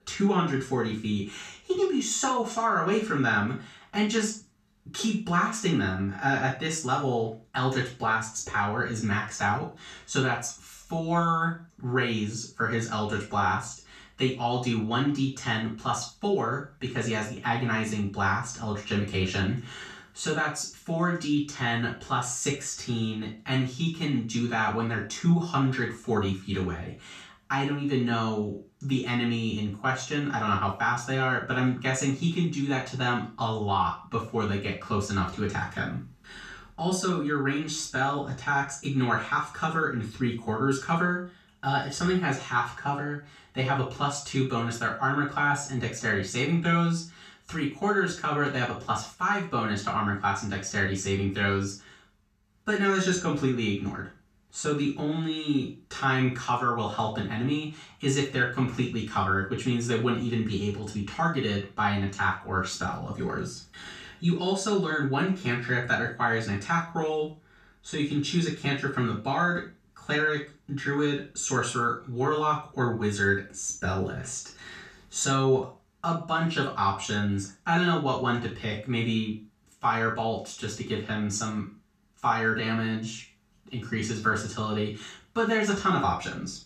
240 feet, he can be so far away from them and just keep blasting them. Uh, at this level, Eldritch Blast's power is maxed out. So that's four. Raise for his eldritch blast. They all do 1d10 plus 4 because he has the agonizing blast eldritch invocation. So that's 4d10 plus 16, and he can do that when they're 240 feet away. I don't even know the enemy in question, I don't know how fast they are, but I'm guessing he can do that to them a lot before they get close enough to attack him. Also, your ranged spell attacks ignore half cover and three quarters cover. Uh, if something has half cover, they have a plus two bonus to their armor class and dexterity saving throws. Three quarters cover, they have a plus five bonus to armor class and dexterity saving throws. But now that's just completely ignored. So the only time cover will help an enemy is if they're completely covered, which means they wouldn't even be able to be targeted by an attack or spell of yours. You also learn one cantrip that requires an attack roll. So you can choose a cantrip from the bard, cleric, Druid, sorcerer, warlock, or wizard spell list. So a bunch of options. I don't know what one to pick. Maybe fire bolt just to give him some fire damage. Increases versatility. But there's a ton of options.